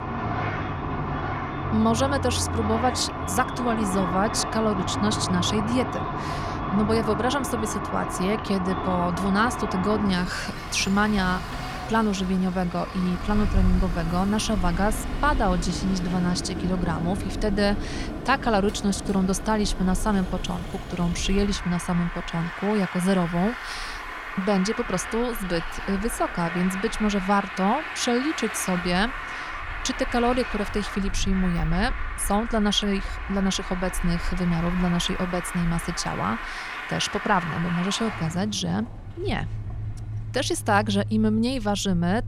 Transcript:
Możemy też spróbować zaktualizować kaloryczność naszej diety. No bo ja wyobrażam sobie sytuację, kiedy po 12 tygodniach trzymania. Planu żywieniowego i planu treningowego, nasza waga spada o 10-12 kg, i wtedy ta kaloryczność, którą dostaliśmy na samym początku, którą przyjęliśmy na samym początku jako zerową, będzie po prostu zbyt wysoka. Więc być może warto przeliczyć sobie, czy te kalorie, które w tej chwili przyjmujemy, są dla naszych, dla naszych obecnych wymiarów, dla naszej obecnej masy ciała też poprawne, bo może się okazać, że nie. Też jest tak, że im mniej ważymy,